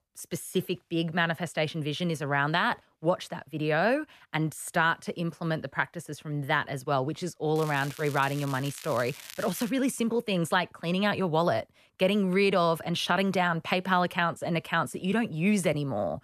specific big manifestation vision is around that, watch that video and start to implement the practices from that as well, which is all around rewriting your money story. But also really simple things like cleaning out your wallet, getting rid of and shutting down PayPal accounts and accounts that you don't use anymore.